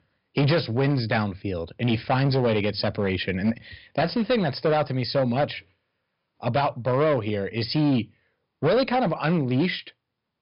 he just wins downfield and he finds a way to get separation. And that's the thing that stood out to me so much about Burrow here. Is he really kind of unleashed